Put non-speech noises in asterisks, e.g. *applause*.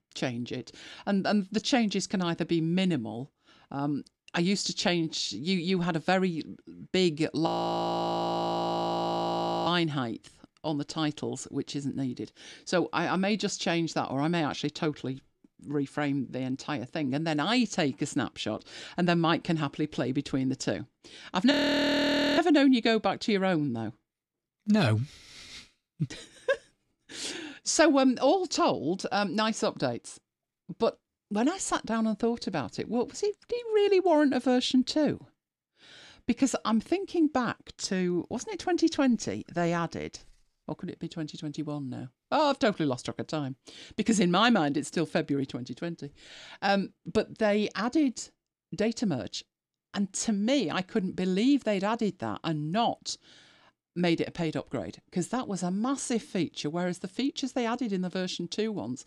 change it. And and the changes can either be minimal. Um, I used to change you you had a very big line height on the titles, which isn't needed. So I, I may just change that or I may actually totally reframe the entire thing and then I take a snapshot and then Mike can happily play between the two. I've never known you go back to your own though. No. *laughs* So um all told um nice updates. But when I sat down and thought about it, well was he did it really warrant a version 2? Because I'm thinking back to wasn't it 2020 they added or could it be 2021 now? Oh, I've totally lost track of time. Because in my mind it's still February 2020. Um but they added data merge and to me I couldn't believe they'd added that and not Made it a paid upgrade because that was a massive feature. Whereas the features they added in the version two ones